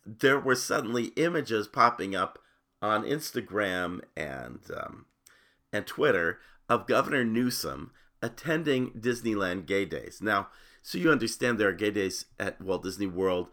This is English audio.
There were suddenly images popping up on Instagram and um, and Twitter of Governor Newsom attending Disneyland Gay Days. Now, so you understand there are Gay Days at Walt well, Disney World